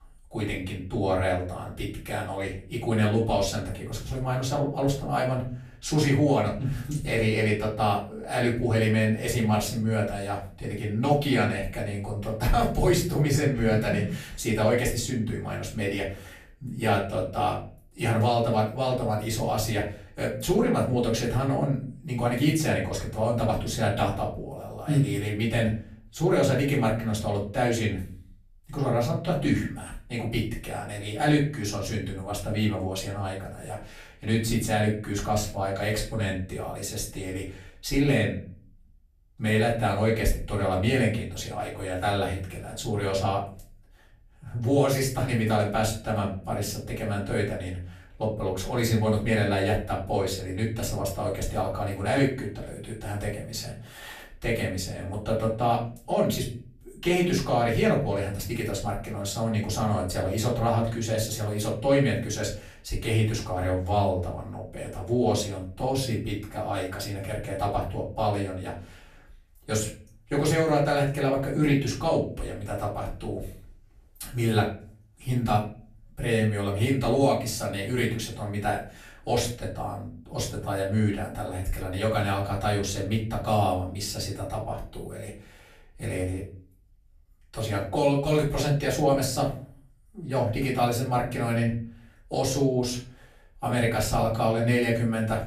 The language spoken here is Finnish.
kuitenkin tuoreeltaan pitkään. Oli ikuinen lupaus sen takia, koska se oli mainos alustana aivan susi huono. <tos-> eli eli tota, älypuhelimen esimarssin myötä ja tietenkin Nokian ehkä niin kun tota, poistumisen myötä, niin siitä oikeasti syntyi mainosmedia. Ja tota, ihan valtavan, valtavan iso asia. Öö, suurimmat muutoksethan on niin kuin ainakin itseäni koskettava, on tapahtunut siellä datapuolella. Mm. Eli, eli, miten suuri osa digimarkkinoista on ollut täysin, niin kuin suoraan sanottua, tyhmää niin kuin pitkään. Eli älykkyys on syntynyt vasta viime vuosien aikana ja, ja nyt sitten se älykkyys kasvaa aika eksponentiaalisesti. Eli silleen meillä on oikeasti todella mielenkiintoisia aikoja tällä hetkellä, että suuri osa vuosista, niin mitä olen päässyt tämän parissa tekemään töitä, niin loppujen lopuksi olisin voinut mielellään jättää pois. Eli nyt tässä vasta oikeasti alkaa niin kuin älykkyyttä löytyä tähän tekemiseen. tekemiseen. Mutta tota, on siis kehityskaari, hieno puolihan tässä digitaalisessa on, niin kuin sanoin, että siellä on isot rahat kyseessä, siellä on isot toimijat kyseessä. Se kehityskaari on valtavan nopeata. Vuosi on tosi pitkä aika. Siinä kerkee tapahtua paljon ja jos joku seuraa tällä hetkellä vaikka yrityskauppoja, mitä tapahtuu millä hinta hinta hintaluokissa ne yritykset on, mitä ostetaan, ostetaan ja myydään tällä hetkellä, niin jokainen alkaa tajua sen mittakaavan, missä sitä tapahtuu. Eli, eli, eli tosiaan 30 prosenttia Suomessa jo digitaalisen markkinoinnin osuus. Amerikassa alkaa olla 40